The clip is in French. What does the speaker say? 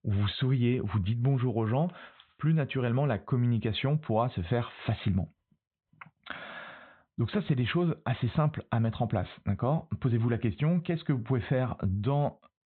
où vous souriez, où vous dites bonjour aux gens, plus naturellement la communication pourra se faire facilement. Donc ça c'est des choses assez simples à mettre en place, d'accord Posez-vous la question, qu'est-ce que vous pouvez faire dans